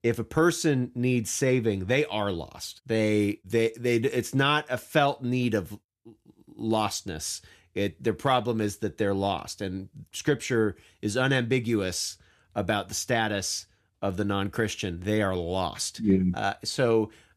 if a person needs saving they are lost they they they it's not a felt need of lostness it their problem is that they're lost and scripture is unambiguous about the status of the non-christian they are lost yeah. uh, so